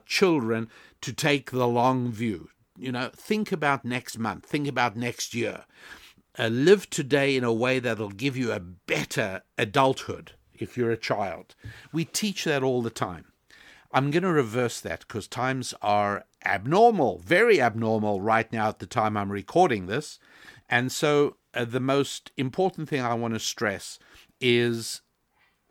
children to take the long view. You know, think about next month, think about next year. Uh, live today in a way that'll give you a better adulthood if you're a child. We teach that all the time. I'm going to reverse that because times are. Abnormal, very abnormal right now at the time I'm recording this. And so uh, the most important thing I want to stress is